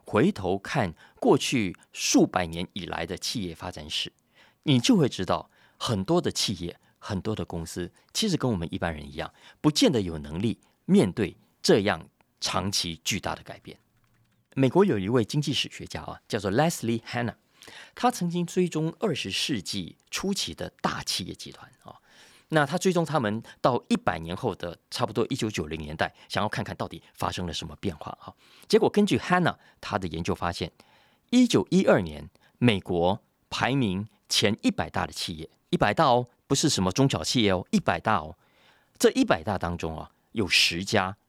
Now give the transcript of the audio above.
回头看过去数百年以来的企业发展史，你就会知道很多的企业、很多的公司，其实跟我们一般人一样，不见得有能力面对这样长期巨大的改变。美国有一位经济史学家啊，叫做 Leslie Hanna，他曾经追踪二十世纪初期的大企业集团啊，那他追踪他们到一百年后的差不多一九九零年代，想要看看到底发生了什么变化哈。结果根据 Hanna 他的研究发现，一九一二年美国排名前一百大的企业，一百大哦，不是什么中小企业哦，一百大哦，这一百大当中啊。有十家，